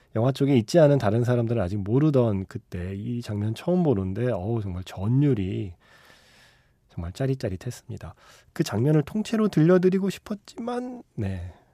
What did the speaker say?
영화 쪽에 있지 않은 다른 사람들은 아직 모르던 그때 이 장면 처음 보는데 어우 정말 전율이 정말 짜릿짜릿했습니다. 그 장면을 통째로 들려드리고 싶었지만 네.